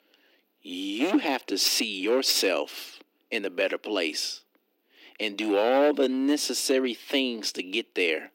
You have to see yourself in a better place and do all the necessary things to get there.